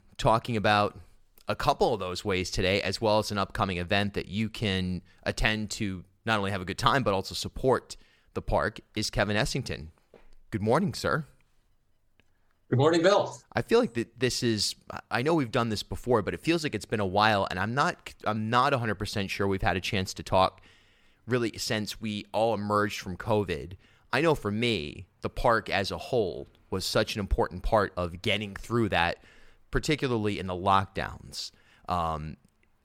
talking about a couple of those ways today, as well as an upcoming event that you can attend to not only have a good time, but also support the park, is Kevin Essington. Good morning, sir morning, i feel like this is i know we've done this before but it feels like it's been a while and i'm not i'm not 100% sure we've had a chance to talk really since we all emerged from covid i know for me the park as a whole was such an important part of getting through that particularly in the lockdowns um,